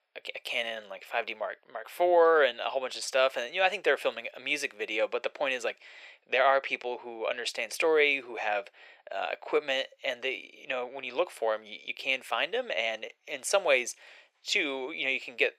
a, a Canon like five D Mark Mark Four and a whole bunch of stuff, and you know, I think they're filming a music video. But the point is, like, there are people who understand story, who have uh, equipment, and they, you know, when you look for them, you, you can find them, and in some ways. Two, you know, you can get